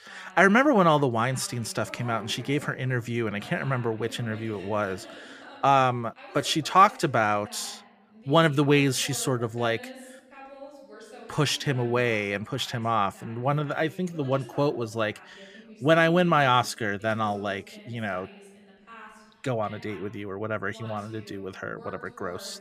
I remember when all the Weinstein stuff came out and she gave her interview, and I can't remember which interview it was, um, but she talked about one of the ways she sort of like pushed him away and pushed him off. And one of the, I think the one quote was like, when I win my Oscar, then I'll like, you know, Go on a date with you or whatever he wanted to do with her, whatever gross